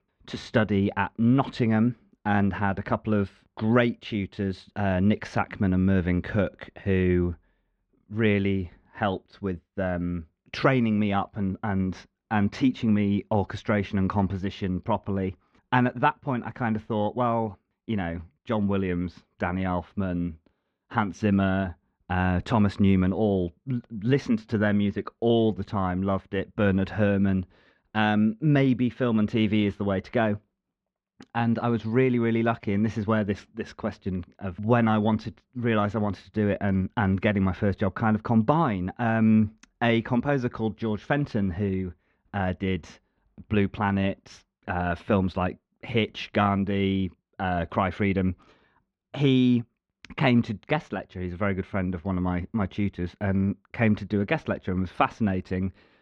to study at Nottingham and had a couple of great tutors, uh, Nick Sackman and Mervyn Cook, who really helped with um, training me up and, and, and teaching me orchestration and composition properly. And at that point, I kind of thought, well, you know, John Williams, Danny Alfman, Hans Zimmer. Uh, Thomas Newman, all l- listened to their music all the time, loved it. Bernard Herman, um, maybe film and TV is the way to go. And I was really, really lucky. And this is where this this question of when I wanted realized I wanted to do it and and getting my first job kind of combine um, a composer called George Fenton who uh, did Blue Planet uh, films like Hitch, Gandhi, uh, Cry Freedom. He. Came to guest lecture. He's a very good friend of one of my, my tutors and came to do a guest lecture and was fascinating.